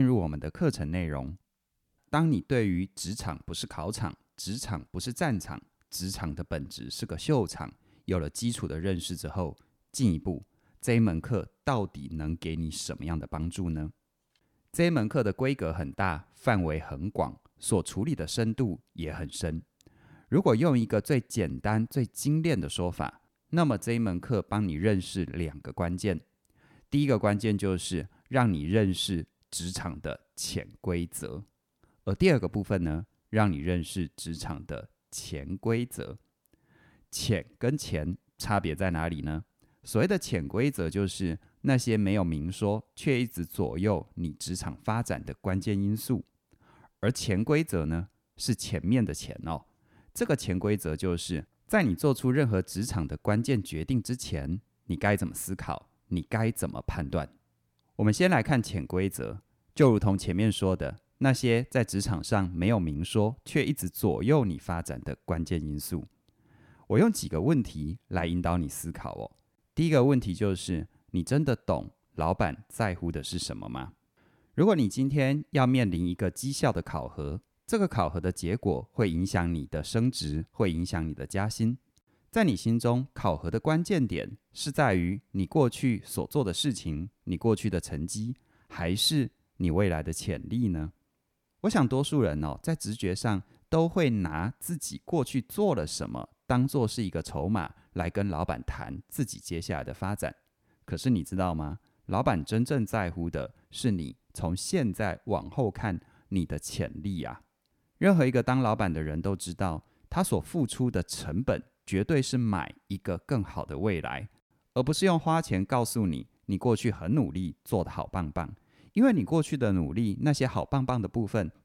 入我们的课程内容。当你对于职场不是考场。职场不是战场，职场的本质是个秀场。有了基础的认识之后，进一步，这一门课到底能给你什么样的帮助呢？这一门课的规格很大，范围很广，所处理的深度也很深。如果用一个最简单、最精炼的说法，那么这一门课帮你认识两个关键。第一个关键就是让你认识职场的潜规则，而第二个部分呢？让你认识职场的潜规则，潜跟钱差别在哪里呢？所谓的潜规则，就是那些没有明说却一直左右你职场发展的关键因素。而潜规则呢，是前面的潜哦。这个潜规则就是在你做出任何职场的关键决定之前，你该怎么思考，你该怎么判断。我们先来看潜规则，就如同前面说的。那些在职场上没有明说却一直左右你发展的关键因素，我用几个问题来引导你思考哦。第一个问题就是：你真的懂老板在乎的是什么吗？如果你今天要面临一个绩效的考核，这个考核的结果会影响你的升职，会影响你的加薪。在你心中，考核的关键点是在于你过去所做的事情，你过去的成绩，还是你未来的潜力呢？我想，多数人哦，在直觉上都会拿自己过去做了什么，当做是一个筹码来跟老板谈自己接下来的发展。可是你知道吗？老板真正在乎的是你从现在往后看你的潜力啊！任何一个当老板的人都知道，他所付出的成本绝对是买一个更好的未来，而不是用花钱告诉你你过去很努力，做的好棒棒。因为你过去的努力，那些好棒棒的部分